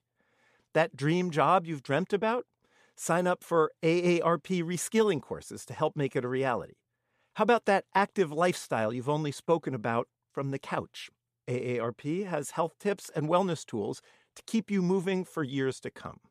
That dream job you've dreamt about? Sign up for AARP reskilling courses to help make it a reality. How about that active lifestyle you've only spoken about from the couch? AARP has health tips and wellness tools to keep you moving for years to come.